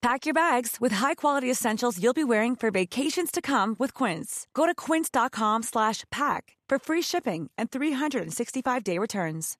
Pack your bags with high-quality essentials you'll be wearing for vacations to come with Quince. Go to quince.com/pack. For free shipping and 365 day returns.